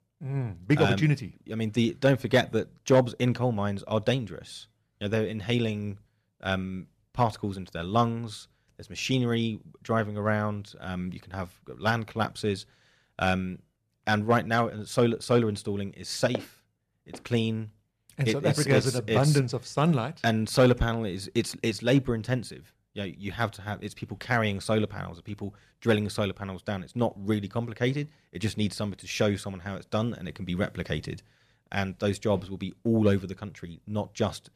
mm, big um, opportunity. I mean, the, don't forget that jobs in coal mines are dangerous. You know, they're inhaling um, particles into their lungs. There's machinery driving around. Um, you can have land collapses. Um, and right now, solar, solar installing is safe, it's clean. And South Africa has an abundance of sunlight. And solar panels, it's it's labour intensive. You, know, you have to have it's people carrying solar panels, or people drilling solar panels down. It's not really complicated. It just needs somebody to show someone how it's done, and it can be replicated. And those jobs will be all over the country, not just